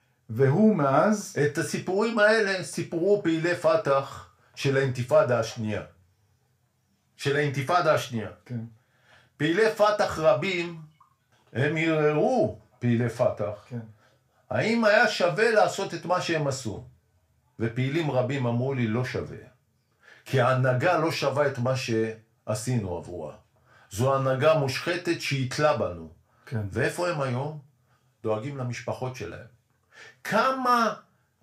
והוא מאז... את הסיפורים האלה סיפרו פעילי פת"ח של האינתיפאדה השנייה. של האינתיפאדה השנייה. כן. פעילי פת"ח רבים, הם הרהרו פעילי פת"ח. כן. האם היה שווה לעשות את מה שהם עשו? ופעילים רבים אמרו לי, לא שווה. כי ההנהגה לא שווה את מה שעשינו עבורה. זו הנהגה מושחתת שהתלה בנו. כן. ואיפה הם היום? דואגים למשפחות שלהם. כמה